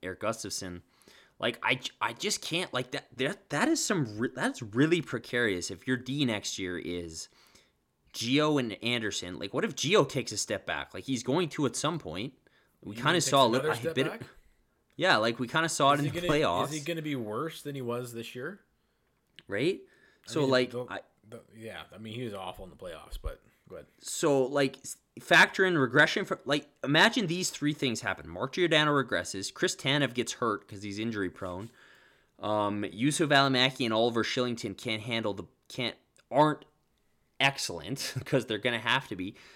Eric Gustafson. Like, I, I just can't, like, that that, that is some, re- that's really precarious. If your D next year is Gio and Anderson, like, what if Gio takes a step back? Like, he's going to at some point. We kind of saw a little bit. Yeah, like, we kind of saw is it in gonna, the playoffs. Is he going to be worse than he was this year? Right? I so, mean, like, I, yeah, I mean he was awful in the playoffs, but but so like factor in regression for like imagine these three things happen: Mark Giordano regresses, Chris Tanev gets hurt because he's injury prone, um, Yusuf Alamaki and Oliver Shillington can't handle the can't aren't excellent because they're gonna have to be,